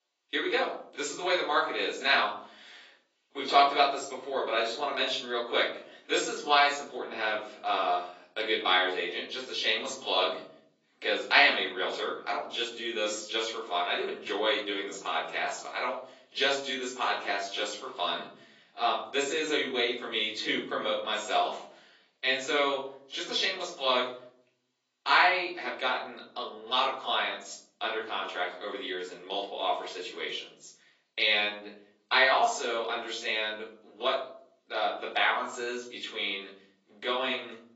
here we go. This is the way the market is. Now, we've talked about this before, but I just want to mention real quick. this is why it's important to have uh, a good buyer's agent, just a shameless plug. Because I am a realtor. I don't just do this just for fun. I do enjoy doing this podcast, but I don't just do this podcast just for fun. Um, this is a way for me to promote myself. And so, just a shameless plug, I have gotten a lot of clients under contract over the years in multiple offer situations. And I also understand what the, the balance is between going